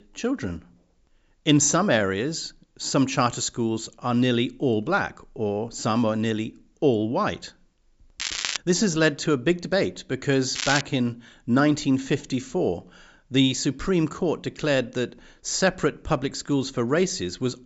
children. In some areas, some charter schools are nearly all black, or some are nearly all white. This has led to a big debate because back in 1954, the Supreme Court declared that separate public schools for races was